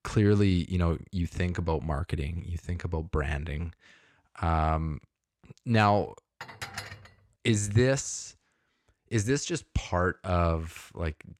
clearly you know you think about marketing you think about branding um, now is this is this just part of like